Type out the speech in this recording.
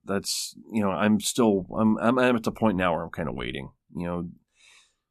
that's you know I'm still I'm, I'm, I'm at the point now where I'm kind of waiting. You